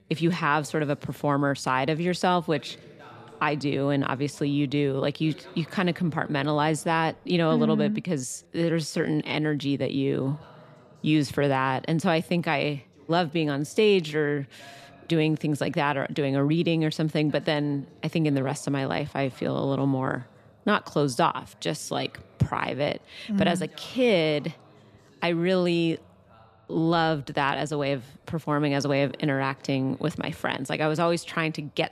if you have sort of a performer side of yourself, which I do and obviously you do, like you you kind of compartmentalize that, you know, a mm-hmm. little bit because there's certain energy that you use for that. And so I think I love being on stage or doing things like that or doing a reading or something, but then I think in the rest of my life I feel a little more not closed off, just like Private. Mm-hmm. But as a kid, I really loved that as a way of performing, as a way of interacting with my friends. Like, I was always trying to get